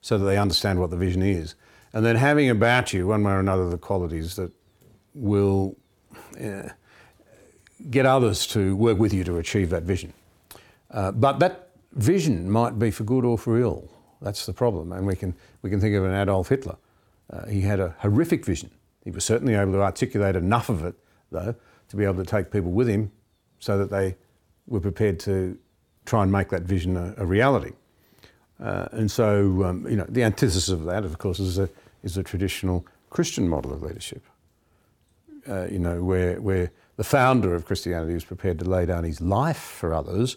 so that they understand what the vision is and then having about you one way or another the qualities that Will uh, get others to work with you to achieve that vision, uh, but that vision might be for good or for ill. That's the problem, and we can we can think of an Adolf Hitler. Uh, he had a horrific vision. He was certainly able to articulate enough of it, though, to be able to take people with him, so that they were prepared to try and make that vision a, a reality. Uh, and so, um, you know, the antithesis of that, of course, is a is a traditional Christian model of leadership. Uh, you know, where, where the founder of Christianity was prepared to lay down his life for others